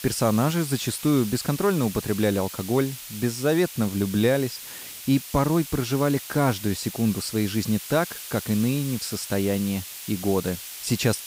персонажи зачастую бесконтрольно употребляли алкоголь, беззаветно влюблялись и порой проживали каждую секунду своей жизни так, как и ныне в состоянии и годы. Сейчас